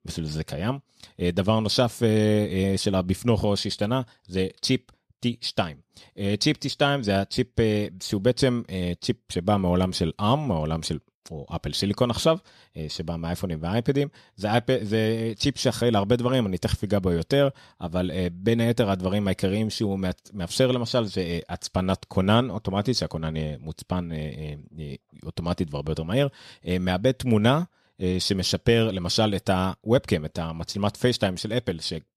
בשביל זה קיים. דבר נוסף של הביפנוכו שהשתנה זה צ'יפ t2 צ'יפ t2 זה הצ'יפ שהוא בעצם צ'יפ שבא מעולם של עם העולם של. או אפל סיליקון עכשיו שבא מהאייפונים והאייפדים, זה, זה צ'יפ שאחראי להרבה דברים אני תכף אגע בו יותר אבל בין היתר הדברים העיקריים שהוא מאפשר למשל זה הצפנת קונן אוטומטית שהקונן יהיה מוצפן אוטומטית והרבה יותר מהר מאבד תמונה שמשפר למשל את ה את המצלמת פייסטיים של אפל